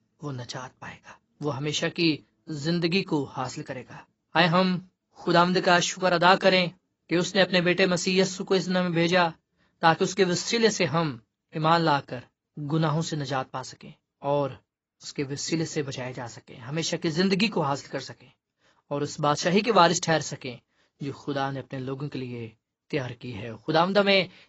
وہ نجات پائے گا وہ ہمیشہ کی زندگی کو حاصل کرے گا آئے ہم خدا آمد کا شکر ادا کریں کہ اس نے اپنے بیٹے مسیح مسی کو اس دم میں بھیجا تاکہ اس کے وسیلے سے ہم ایمان لا کر گناہوں سے نجات پا سکیں اور اس کے وسیلے سے بجائے جا سکیں ہمیشہ کی زندگی کو حاصل کر سکیں اور اس بادشاہی کے وارث ٹھہر سکیں جو خدا نے اپنے لوگوں کے لیے تیار کی ہے خدا آمد میں